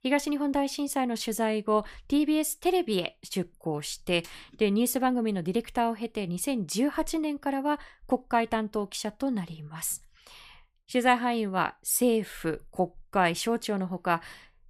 東日本大震災の取材後、TBS テレビへ出向してで、ニュース番組のディレクターを経て2018年からは国会担当記者となります。取材範囲は政府、国会、省庁のほか、